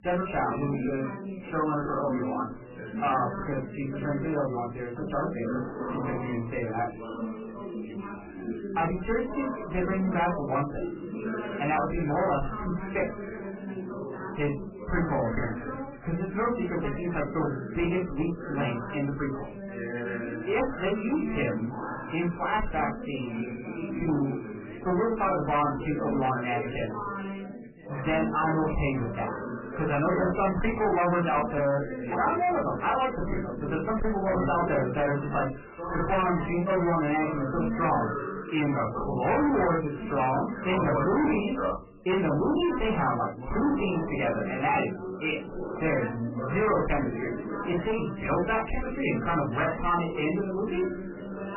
Deborah Chow, who's the showrunner for Obi Wan, uh, because he's returning for the Obi Wan series as Darth Vader, in case we didn't say that, I'd be curious if they bring him back for one thing, and that would be more or less to fix his. Prequel appearances because it's no secret that he's like the biggest weak link in the prequels. If they use him in flashback scenes to solidify the bond between Obi Wan and Anakin, then I'm okay with that because I know yeah. there's some prequel lovers out there, and I'm one of them. I like the prequels, but there's some prequel lovers out too. there that are just like the bond between Obi Wan and Anakin is so strong in the Clone Wars, it's strong Clone in the Wars movies. In the movies, they have like two scenes together and that is it. There's zero chemistry. If they build that chemistry and kind of retcon it into the movies,